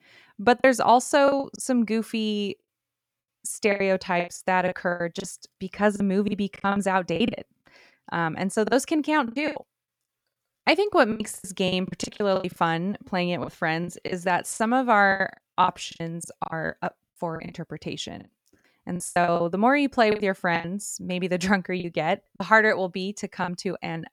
but there's also some goofy stereotypes that occur just because a movie becomes outdated. Um, and so those can count too. I think what makes this game particularly fun, playing it with friends, is that some of our options are up for interpretation. And so the more you play with your friends, maybe the drunker you get, the harder it will be to come to an